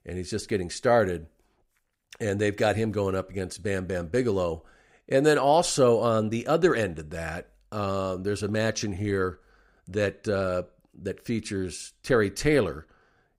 and he's just getting started, and they've got him going up against Bam, Bam Bigelow and then also on the other end of that, uh, there's a match in here that, uh, that features terry taylor,